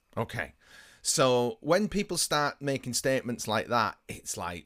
Okay. So when people start making statements like that, it's